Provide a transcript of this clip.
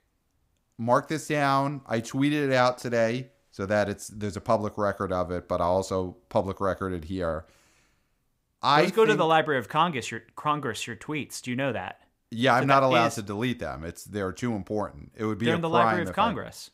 mark this down. I tweeted it out today so that it's there's a public record of it. But I also public record it here. Well, I let's think, go to the Library of Congress. your Congress, your tweets. Do you know that? Yeah, I'm the not allowed is, to delete them. It's they're too important. It would be they're a in the crime Library of Congress. I,